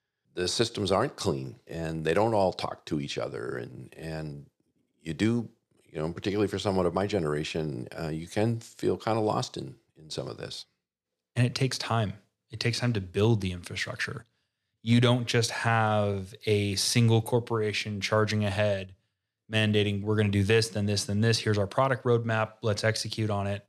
the systems aren't clean and they don't all talk to each other and and you do you know particularly for someone of my generation uh, you can feel kind of lost in in some of this and it takes time it takes time to build the infrastructure you don't just have a single corporation charging ahead mandating we're going to do this then this then this here's our product roadmap let's execute on it